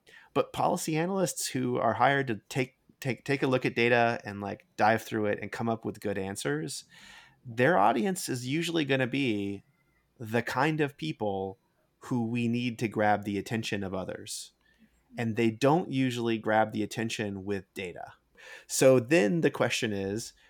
but policy analysts who are hired to take take take a look at data and like dive through it and come up with good answers, their audience is usually going to be the kind of people who we need to grab the attention of others. And they don't usually grab the attention with data. So then the question is